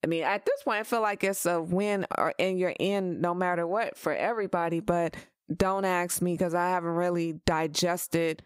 I mean, at this point, I feel like it's a win or and you're in no matter what for everybody, but don't ask me because I haven't really digested